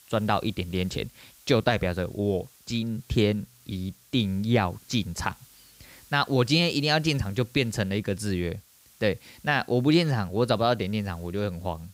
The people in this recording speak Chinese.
赚到一点点钱，就代表着我今天。一定要进场，那我今天一定要进场，就变成了一个制约。对，那我不进场，我找不到点进场，我就很慌